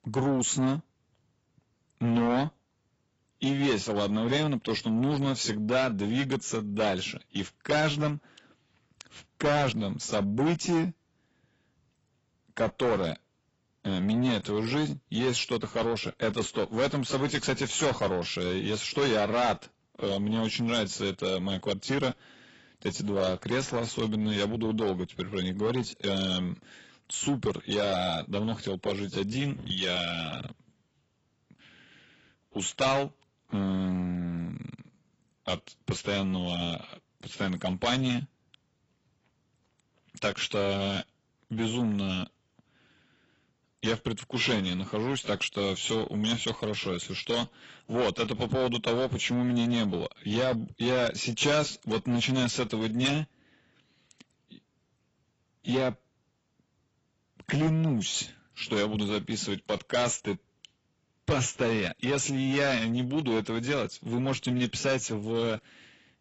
Грустно. Но. И весело одновременно, потому что нужно всегда двигаться дальше. И в каждом... В каждом событии, которое меняет твою жизнь, есть что-то хорошее, это сто. В этом событии, кстати, все хорошее. Если что, я рад. Мне очень нравится эта моя квартира, эти два кресла особенно. Я буду долго теперь про них говорить. Эм, супер, я давно хотел пожить один, я устал эм, от постоянного, постоянной компании. Так что безумно я в предвкушении нахожусь, так что все, у меня все хорошо, если что. Вот, это по поводу того, почему меня не было. Я, я сейчас, вот начиная с этого дня, я клянусь, что я буду записывать подкасты постоянно. Если я не буду этого делать, вы можете мне писать в э,